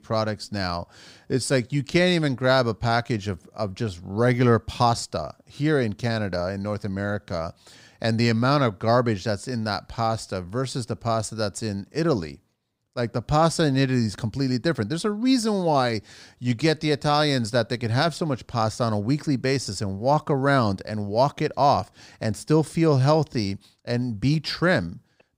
products now. It's like you can't even grab a package of, of just regular pasta here in Canada, in North America, and the amount of garbage that's in that pasta versus the pasta that's in Italy like the pasta in italy is completely different there's a reason why you get the italians that they can have so much pasta on a weekly basis and walk around and walk it off and still feel healthy and be trim